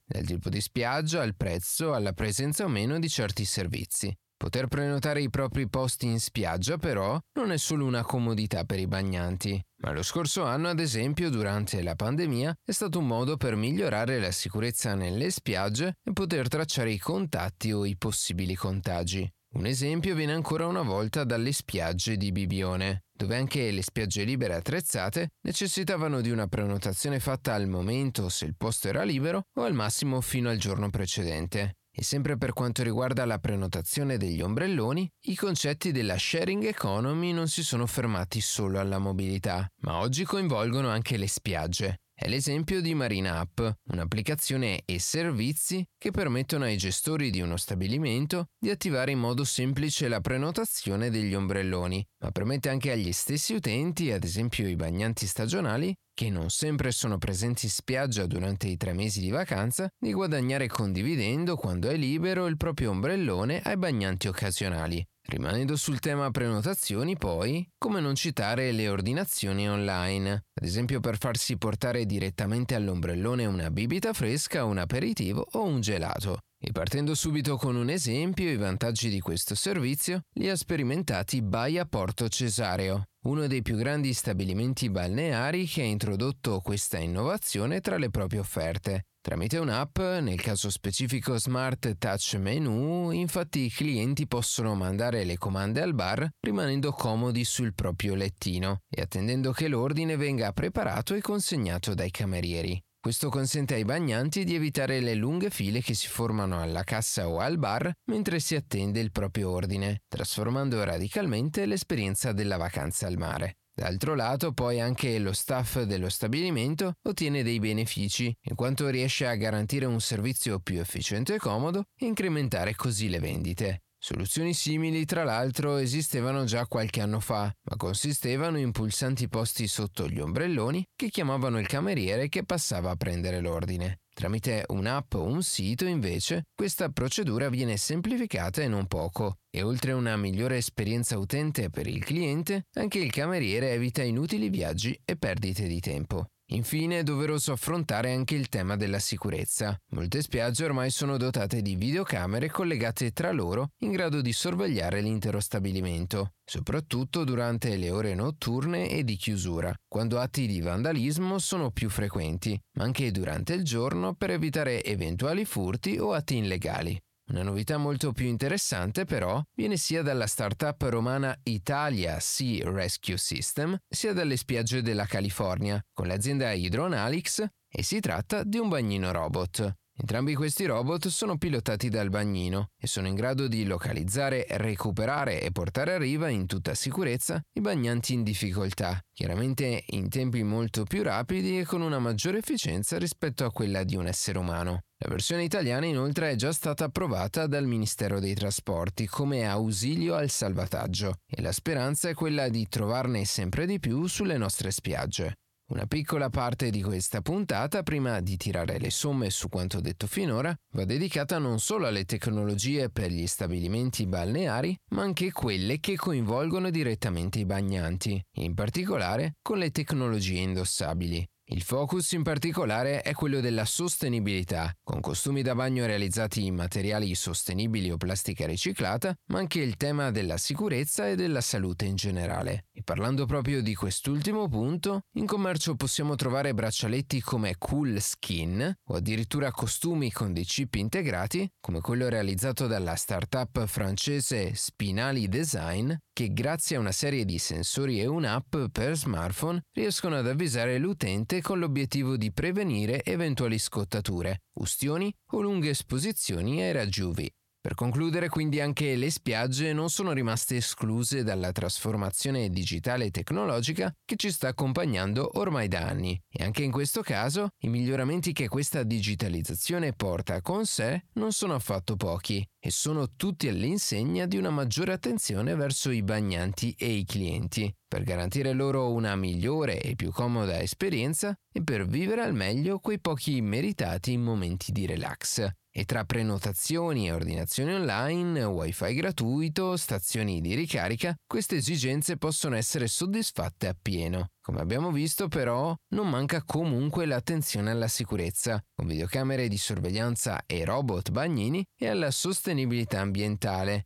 dal tipo di spiaggia, al prezzo, alla presenza o meno di certi servizi. Poter prenotare i propri posti in spiaggia, però, non è solo una comodità per i bagnanti. Ma lo scorso anno, ad esempio durante la pandemia, è stato un modo per migliorare la sicurezza nelle spiagge e poter tracciare i contatti o i possibili contagi. Un esempio viene ancora una volta dalle spiagge di Bibione, dove anche le spiagge libere attrezzate necessitavano di una prenotazione fatta al momento se il posto era libero o al massimo fino al giorno precedente. E sempre per quanto riguarda la prenotazione degli ombrelloni, i concetti della sharing economy non si sono fermati solo alla mobilità, ma oggi coinvolgono anche le spiagge. È l'esempio di Marina App, un'applicazione e servizi che permettono ai gestori di uno stabilimento di attivare in modo semplice la prenotazione degli ombrelloni, ma permette anche agli stessi utenti, ad esempio i bagnanti stagionali, che non sempre sono presenti in spiaggia durante i tre mesi di vacanza, di guadagnare condividendo, quando è libero, il proprio ombrellone ai bagnanti occasionali. Rimanendo sul tema prenotazioni poi, come non citare le ordinazioni online, ad esempio per farsi portare direttamente all'ombrellone una bibita fresca, un aperitivo o un gelato. E partendo subito con un esempio, i vantaggi di questo servizio li ha sperimentati Baia Porto Cesareo, uno dei più grandi stabilimenti balneari che ha introdotto questa innovazione tra le proprie offerte. Tramite un'app, nel caso specifico Smart Touch Menu, infatti i clienti possono mandare le comande al bar rimanendo comodi sul proprio lettino e attendendo che l'ordine venga preparato e consegnato dai camerieri. Questo consente ai bagnanti di evitare le lunghe file che si formano alla cassa o al bar mentre si attende il proprio ordine, trasformando radicalmente l'esperienza della vacanza al mare. D'altro lato poi anche lo staff dello stabilimento ottiene dei benefici, in quanto riesce a garantire un servizio più efficiente e comodo e incrementare così le vendite. Soluzioni simili tra l'altro esistevano già qualche anno fa, ma consistevano in pulsanti posti sotto gli ombrelloni che chiamavano il cameriere che passava a prendere l'ordine. Tramite un'app o un sito invece questa procedura viene semplificata in un poco. E oltre a una migliore esperienza utente per il cliente, anche il cameriere evita inutili viaggi e perdite di tempo. Infine è doveroso affrontare anche il tema della sicurezza. Molte spiagge ormai sono dotate di videocamere collegate tra loro in grado di sorvegliare l'intero stabilimento, soprattutto durante le ore notturne e di chiusura, quando atti di vandalismo sono più frequenti, ma anche durante il giorno per evitare eventuali furti o atti illegali. Una novità molto più interessante però viene sia dalla startup romana Italia Sea Rescue System, sia dalle spiagge della California con l'azienda Hydronalix e si tratta di un bagnino robot. Entrambi questi robot sono pilotati dal bagnino e sono in grado di localizzare, recuperare e portare a riva in tutta sicurezza i bagnanti in difficoltà, chiaramente in tempi molto più rapidi e con una maggiore efficienza rispetto a quella di un essere umano. La versione italiana inoltre è già stata approvata dal Ministero dei Trasporti come ausilio al salvataggio e la speranza è quella di trovarne sempre di più sulle nostre spiagge. Una piccola parte di questa puntata, prima di tirare le somme su quanto detto finora, va dedicata non solo alle tecnologie per gli stabilimenti balneari, ma anche quelle che coinvolgono direttamente i bagnanti, in particolare con le tecnologie indossabili. Il focus in particolare è quello della sostenibilità, con costumi da bagno realizzati in materiali sostenibili o plastica riciclata, ma anche il tema della sicurezza e della salute in generale. Parlando proprio di quest'ultimo punto, in commercio possiamo trovare braccialetti come Cool Skin o addirittura costumi con dei chip integrati, come quello realizzato dalla startup francese Spinali Design, che grazie a una serie di sensori e un'app per smartphone riescono ad avvisare l'utente con l'obiettivo di prevenire eventuali scottature, ustioni o lunghe esposizioni ai raggiovi. Per concludere quindi anche le spiagge non sono rimaste escluse dalla trasformazione digitale e tecnologica che ci sta accompagnando ormai da anni. E anche in questo caso i miglioramenti che questa digitalizzazione porta con sé non sono affatto pochi e sono tutti all'insegna di una maggiore attenzione verso i bagnanti e i clienti, per garantire loro una migliore e più comoda esperienza e per vivere al meglio quei pochi meritati momenti di relax. E tra prenotazioni e ordinazioni online, wifi gratuito, stazioni di ricarica, queste esigenze possono essere soddisfatte appieno. Come abbiamo visto, però, non manca comunque l'attenzione alla sicurezza, con videocamere di sorveglianza e robot bagnini, e alla sostenibilità ambientale,